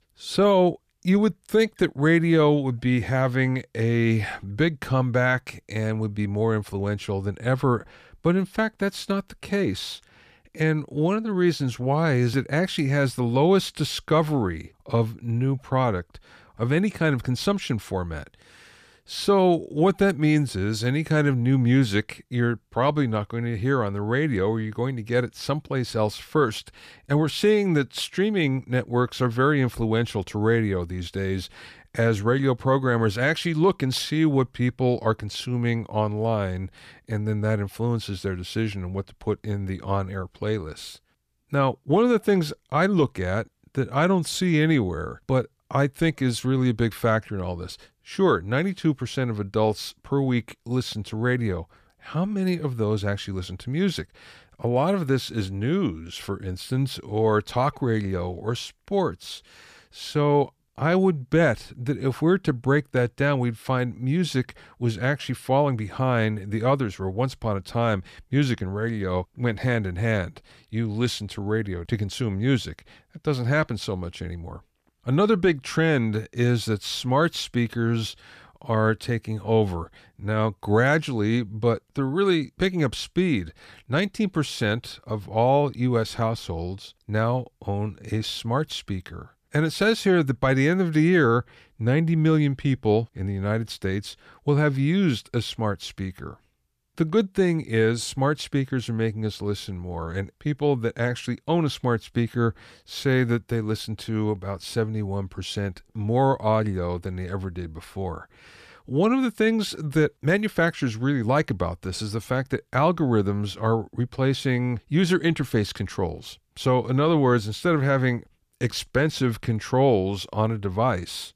So you would think that radio would be having a big comeback and would be more influential than ever, but in fact, that's not the case. And one of the reasons why is it actually has the lowest discovery of new product of any kind of consumption format. So, what that means is any kind of new music you're probably not going to hear on the radio, or you're going to get it someplace else first. And we're seeing that streaming networks are very influential to radio these days. As radio programmers, I actually look and see what people are consuming online, and then that influences their decision on what to put in the on air playlist. Now, one of the things I look at that I don't see anywhere, but I think is really a big factor in all this sure, 92% of adults per week listen to radio. How many of those actually listen to music? A lot of this is news, for instance, or talk radio or sports. So, i would bet that if we were to break that down we'd find music was actually falling behind the others where once upon a time music and radio went hand in hand you listened to radio to consume music that doesn't happen so much anymore another big trend is that smart speakers are taking over now gradually but they're really picking up speed 19% of all us households now own a smart speaker and it says here that by the end of the year, 90 million people in the United States will have used a smart speaker. The good thing is, smart speakers are making us listen more. And people that actually own a smart speaker say that they listen to about 71% more audio than they ever did before. One of the things that manufacturers really like about this is the fact that algorithms are replacing user interface controls. So, in other words, instead of having Expensive controls on a device